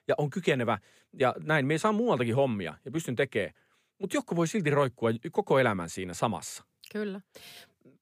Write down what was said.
ja on kykenevä ja näin. Me ei saa muualtakin hommia ja pystyn tekemään, mutta joku voi silti roikkua koko elämän siinä samassa. Kyllä.